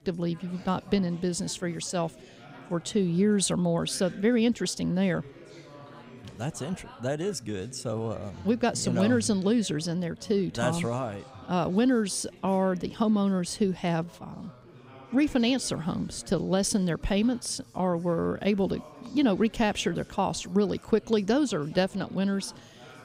if you've not been in business for yourself for two years or more so very interesting there that's interesting that is good so um, we've got some winners know, and losers in there too Tom. that's right uh, winners are the homeowners who have um, refinanced their homes to lessen their payments or were able to you know recapture their costs really quickly those are definite winners